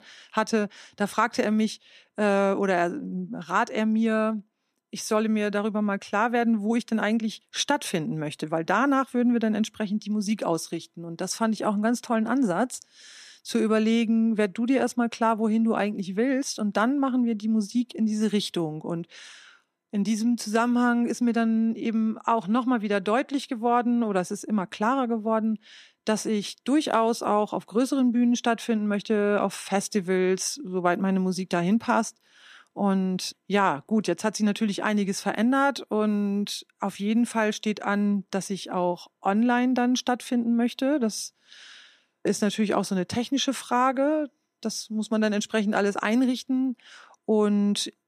hatte, da fragte er mich äh, oder er, rat er mir. Ich solle mir darüber mal klar werden, wo ich denn eigentlich stattfinden möchte, weil danach würden wir dann entsprechend die Musik ausrichten. Und das fand ich auch einen ganz tollen Ansatz, zu überlegen, wer du dir erstmal klar, wohin du eigentlich willst, und dann machen wir die Musik in diese Richtung. Und in diesem Zusammenhang ist mir dann eben auch noch mal wieder deutlich geworden, oder es ist immer klarer geworden, dass ich durchaus auch auf größeren Bühnen stattfinden möchte, auf Festivals, soweit meine Musik dahin passt. Und ja, gut, jetzt hat sich natürlich einiges verändert und auf jeden Fall steht an, dass ich auch online dann stattfinden möchte. Das ist natürlich auch so eine technische Frage. Das muss man dann entsprechend alles einrichten. Und